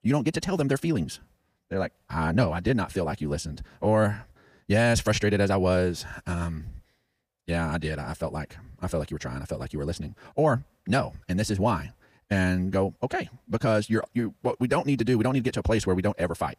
you don't get to tell them their feelings they're like. I uh, know, I did not feel like you listened or yes, yeah, as frustrated as I was, um yeah, I did. I I felt like I felt like you were trying. I felt like you were listening. Or no, and this is why and go okay, because you're you what well, we don't need to do. We don't need to get to a place where we don't ever